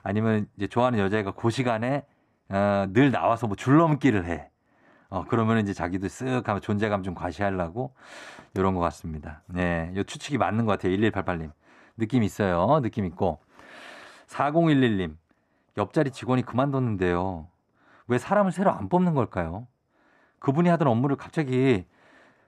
아니면, 이제, 좋아하는 여자애가 고그 시간에, 어, 늘 나와서 뭐, 줄넘기를 해. 어, 그러면은 이제 자기도 쓱 하면 존재감 좀 과시하려고, 요런 거 같습니다. 예, 네, 요 추측이 맞는 것 같아요. 1188님. 느낌 있어요. 느낌 있고. 4011님, 옆자리 직원이 그만뒀는데요. 왜 사람을 새로 안 뽑는 걸까요? 그분이 하던 업무를 갑자기